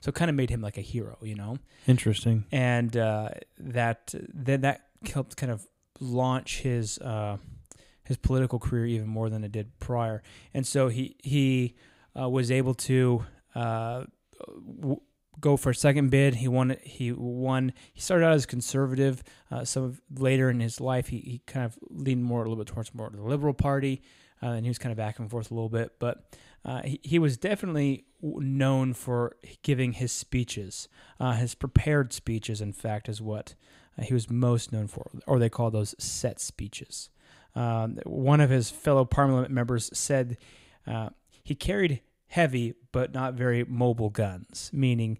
so it kind of made him like a hero you know interesting and uh, that then that helped kind of launch his uh, his political career even more than it did prior and so he he uh, was able to uh, w- Go for a second bid. He won. He won. He started out as conservative. Uh, some of later in his life, he, he kind of leaned more a little bit towards more the liberal party, uh, and he was kind of back and forth a little bit. But uh, he he was definitely w- known for giving his speeches, uh, his prepared speeches. In fact, is what uh, he was most known for, or they call those set speeches. Um, one of his fellow parliament members said uh, he carried. Heavy but not very mobile guns, meaning